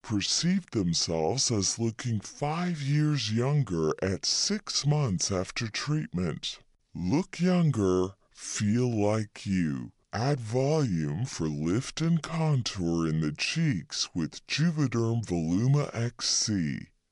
perceived themselves as looking five years younger at six months after treatment Look younger, feel like you. Add volume for lift and contour in the cheeks with Juvederm Voluma XC.